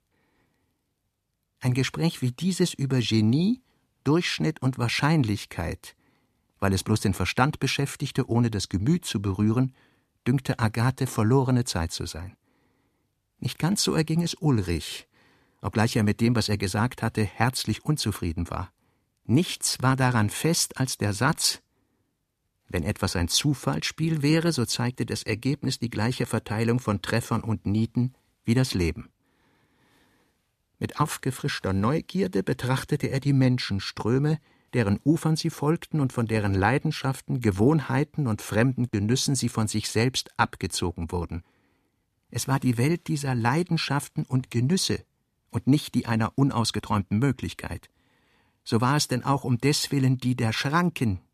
Ein Gespräch wie dieses über Genie, Durchschnitt und Wahrscheinlichkeit, weil es bloß den Verstand beschäftigte, ohne das Gemüt zu berühren, dünkte Agathe verlorene Zeit zu sein. Nicht ganz so erging es Ulrich, obgleich er mit dem, was er gesagt hatte, herzlich unzufrieden war. Nichts war daran fest als der Satz Wenn etwas ein Zufallsspiel wäre, so zeigte das Ergebnis die gleiche Verteilung von Treffern und Nieten wie das Leben. Mit aufgefrischter Neugierde betrachtete er die Menschenströme, deren Ufern sie folgten und von deren Leidenschaften, Gewohnheiten und fremden Genüssen sie von sich selbst abgezogen wurden. Es war die Welt dieser Leidenschaften und Genüsse und nicht die einer unausgeträumten Möglichkeit. So war es denn auch um deswillen die der Schranken,